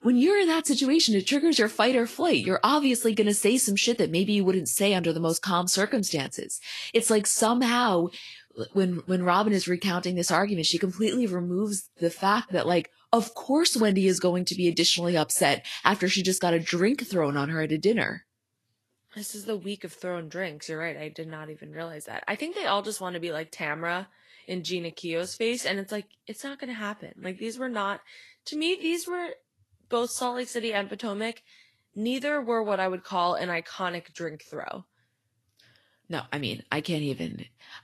when you're in that situation it triggers your fight or flight you're obviously going to say some shit that maybe you wouldn't say under the most calm circumstances it's like somehow when when robin is recounting this argument she completely removes the fact that like of course wendy is going to be additionally upset after she just got a drink thrown on her at a dinner this is the week of thrown drinks you're right i did not even realize that i think they all just want to be like tamara In Gina Keo's face. And it's like, it's not gonna happen. Like these were not to me, these were both Salt Lake City and Potomac, neither were what I would call an iconic drink throw. No, I mean, I can't even